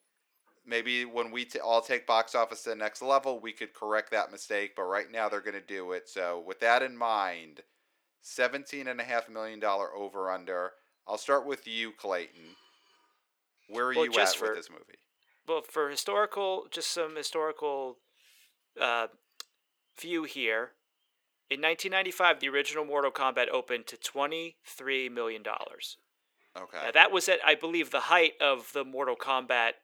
Maybe when we t- all take box office to the next level, we could correct that mistake. But right now, they're going to do it. So, with that in mind, seventeen and a half million dollar over under. I'll start with you, Clayton. Where are well, you at for, with this movie? Well, for historical, just some historical uh, view here. In nineteen ninety five, the original Mortal Kombat opened to twenty three million dollars. Okay. Now, that was at, I believe, the height of the Mortal Kombat